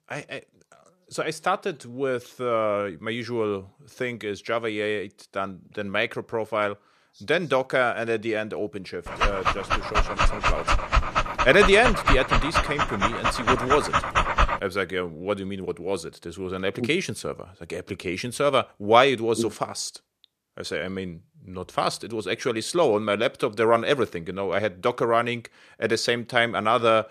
I, I so I started with uh, my usual thing: is Java eight, then then micro profile, then Docker, and at the end OpenShift, uh, just to show some some clouds. And at the end, the attendees came to me and see what was it. I was like, "What do you mean? What was it? This was an application mm-hmm. server." Like application server, why it was mm-hmm. so fast? I say, I mean not fast it was actually slow on my laptop they run everything you know i had docker running at the same time another